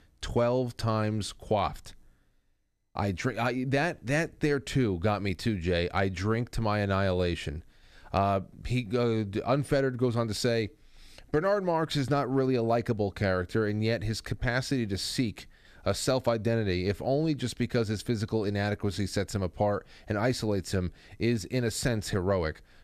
Twelve times quaffed. I drink I, that that there too got me too Jay. I drink to my annihilation. Uh, he uh, unfettered goes on to say, Bernard Marx is not really a likable character, and yet his capacity to seek a self identity, if only just because his physical inadequacy sets him apart and isolates him, is in a sense heroic.